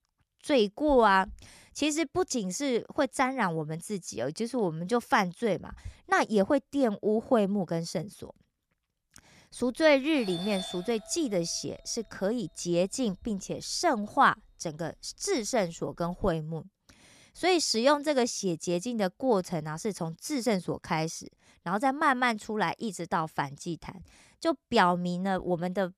罪过啊，其实不仅是会沾染我们自己哦，就是我们就犯罪嘛，那也会玷污惠木跟圣所。赎罪日里面赎罪祭的血是可以洁净并且圣化整个制圣所跟会幕，所以使用这个血洁净的过程呢、啊，是从制圣所开始，然后再慢慢出来，一直到反祭坛，就表明了我们的